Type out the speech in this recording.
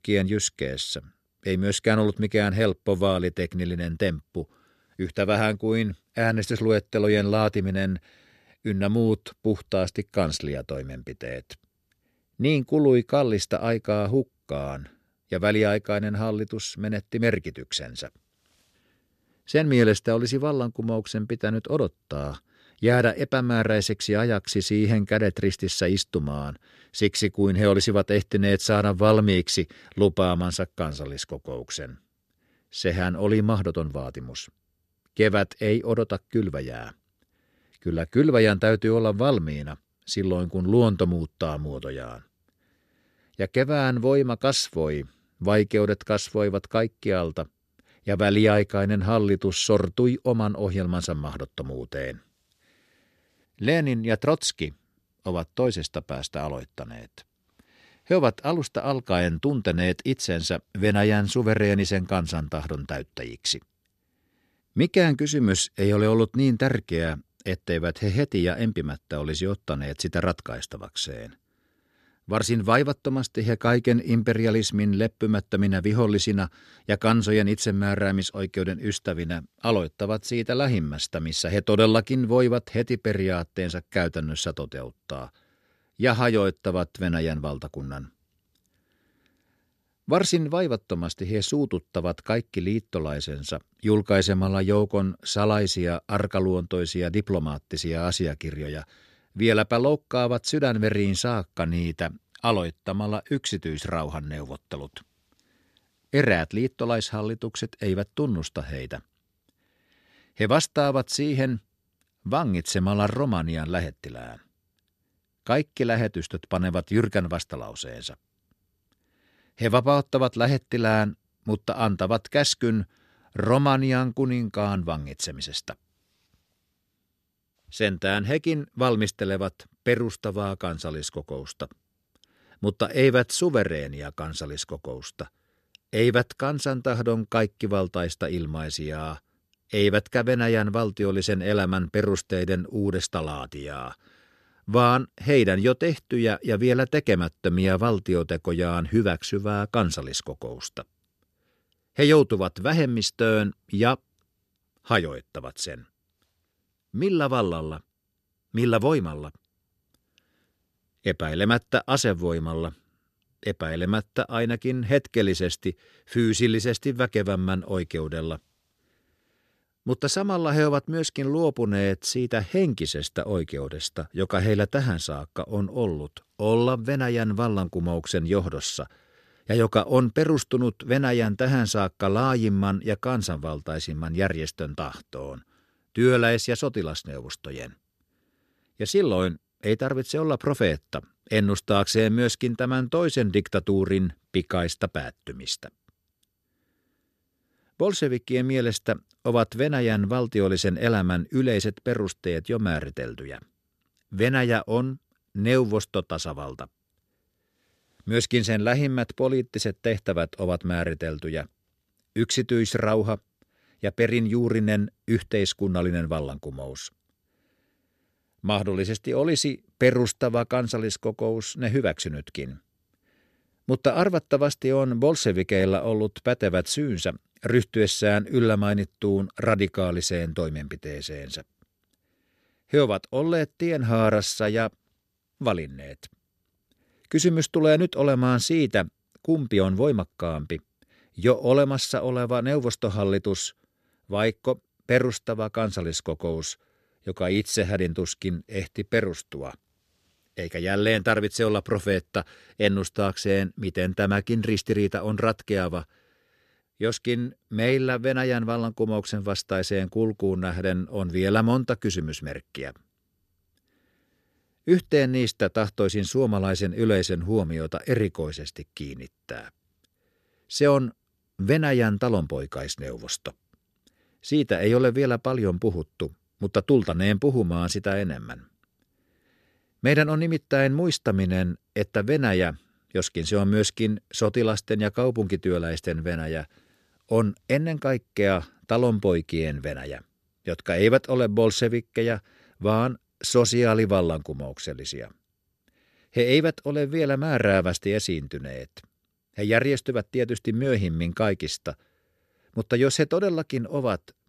jyskeessä ei myöskään ollut mikään helppo vaaliteknillinen temppu yhtä vähän kuin äänestysluettelojen laatiminen ynnä muut puhtaasti kansliatoimenpiteet. Niin kului kallista aikaa hukkaan ja väliaikainen hallitus menetti merkityksensä. Sen mielestä olisi vallankumouksen pitänyt odottaa, jäädä epämääräiseksi ajaksi siihen kädetristissä istumaan, siksi kuin he olisivat ehtineet saada valmiiksi lupaamansa kansalliskokouksen. Sehän oli mahdoton vaatimus. Kevät ei odota kylväjää. Kyllä kylväjän täytyy olla valmiina silloin, kun luonto muuttaa muotojaan. Ja kevään voima kasvoi, vaikeudet kasvoivat kaikkialta, ja väliaikainen hallitus sortui oman ohjelmansa mahdottomuuteen. Lenin ja Trotski ovat toisesta päästä aloittaneet. He ovat alusta alkaen tunteneet itsensä Venäjän suvereenisen kansantahdon täyttäjiksi. Mikään kysymys ei ole ollut niin tärkeä, etteivät he heti ja empimättä olisi ottaneet sitä ratkaistavakseen. Varsin vaivattomasti he kaiken imperialismin leppymättöminä vihollisina ja kansojen itsemääräämisoikeuden ystävinä aloittavat siitä lähimmästä, missä he todellakin voivat heti periaatteensa käytännössä toteuttaa ja hajoittavat Venäjän valtakunnan. Varsin vaivattomasti he suututtavat kaikki liittolaisensa julkaisemalla joukon salaisia, arkaluontoisia, diplomaattisia asiakirjoja. Vieläpä loukkaavat sydänveriin saakka niitä aloittamalla yksityisrauhan neuvottelut. Eräät liittolaishallitukset eivät tunnusta heitä. He vastaavat siihen vangitsemalla Romanian lähettilään. Kaikki lähetystöt panevat jyrkän vastalauseensa. He vapauttavat lähettilään, mutta antavat käskyn Romanian kuninkaan vangitsemisesta. Sentään hekin valmistelevat perustavaa kansalliskokousta, mutta eivät suvereenia kansalliskokousta, eivät kansantahdon kaikkivaltaista ilmaisijaa, eivätkä Venäjän valtiollisen elämän perusteiden uudesta laatiaa vaan heidän jo tehtyjä ja vielä tekemättömiä valtiotekojaan hyväksyvää kansalliskokousta. He joutuvat vähemmistöön ja hajoittavat sen. Millä vallalla? Millä voimalla? Epäilemättä asevoimalla, epäilemättä ainakin hetkellisesti, fyysillisesti väkevämmän oikeudella – mutta samalla he ovat myöskin luopuneet siitä henkisestä oikeudesta, joka heillä tähän saakka on ollut olla Venäjän vallankumouksen johdossa, ja joka on perustunut Venäjän tähän saakka laajimman ja kansanvaltaisimman järjestön tahtoon, työläis- ja sotilasneuvostojen. Ja silloin ei tarvitse olla profeetta, ennustaakseen myöskin tämän toisen diktatuurin pikaista päättymistä. Bolševikkien mielestä ovat Venäjän valtiollisen elämän yleiset perusteet jo määriteltyjä. Venäjä on Neuvostotasavalta. Myöskin sen lähimmät poliittiset tehtävät ovat määriteltyjä: yksityisrauha ja perinjuurinen yhteiskunnallinen vallankumous. Mahdollisesti olisi perustava kansalliskokous ne hyväksynytkin. Mutta arvattavasti on Bolševikeilla ollut pätevät syynsä ryhtyessään yllä mainittuun radikaaliseen toimenpiteeseensä. He ovat olleet tienhaarassa ja valinneet. Kysymys tulee nyt olemaan siitä, kumpi on voimakkaampi, jo olemassa oleva neuvostohallitus, vaikka perustava kansalliskokous, joka itse hädintuskin ehti perustua. Eikä jälleen tarvitse olla profeetta ennustaakseen, miten tämäkin ristiriita on ratkeava, Joskin meillä Venäjän vallankumouksen vastaiseen kulkuun nähden on vielä monta kysymysmerkkiä. Yhteen niistä tahtoisin suomalaisen yleisen huomiota erikoisesti kiinnittää. Se on Venäjän talonpoikaisneuvosto. Siitä ei ole vielä paljon puhuttu, mutta tultaneen puhumaan sitä enemmän. Meidän on nimittäin muistaminen, että Venäjä, joskin se on myöskin sotilasten ja kaupunkityöläisten Venäjä, on ennen kaikkea talonpoikien venäjä, jotka eivät ole bolshevikkeja, vaan sosiaalivallankumouksellisia. He eivät ole vielä määräävästi esiintyneet. He järjestyvät tietysti myöhemmin kaikista, mutta jos he todellakin ovat